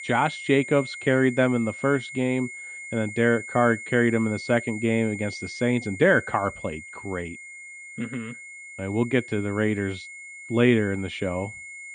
josh jacobs carried them in the first game and then derek carr carried them in the second game against the saints and derek carr played great mm-hmm. we'll get to the raiders later in the show